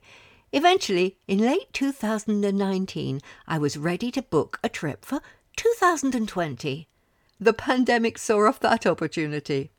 Eventually, in late 2019, I was ready to book a trip for 2020. The pandemic saw off that opportunity.